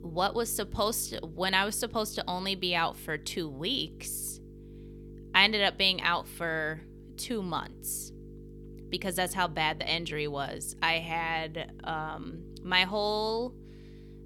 what was supposed to when I was supposed to only be out for 2 weeks, I ended up being out for 2 months. Because that's how bad the injury was. I had um, my whole,